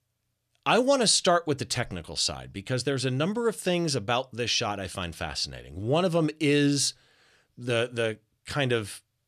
I want to start with the technical side because there's a number of things about this shot I find fascinating. One of them is the, the kind of